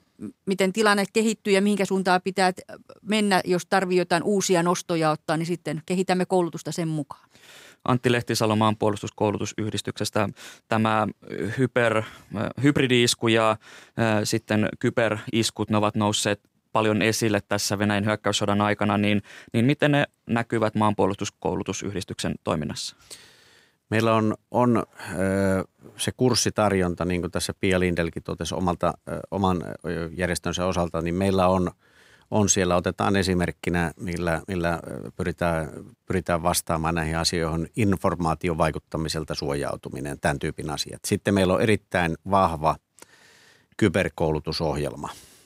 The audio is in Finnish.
miten tilanne kehittyy ja mihinkä suuntaan pitää mennä, jos tarvii jotain uusia nostoja ottaa, niin sitten kehitämme koulutusta sen mukaan. Antti Lehtisalo, maanpuolustuskoulutusyhdistyksestä. Tämä hyper, hybridiisku ja sitten kyberiskut, ovat nousseet paljon esille tässä Venäjän hyökkäyssodan aikana, niin, niin miten ne näkyvät maanpuolustuskoulutusyhdistyksen toiminnassa? Meillä on, on, se kurssitarjonta, niin kuin tässä Pia Lindelkin totesi omalta, oman järjestönsä osalta, niin meillä on, on siellä, otetaan esimerkkinä, millä, millä, pyritään, pyritään vastaamaan näihin asioihin, informaation vaikuttamiselta suojautuminen, tämän tyypin asiat. Sitten meillä on erittäin vahva kyberkoulutusohjelma